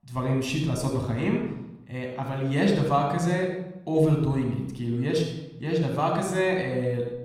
דברים שיט לעשות בחיים, אבל יש דבר כזה overdoing it. כאילו, יש, יש דבר כזה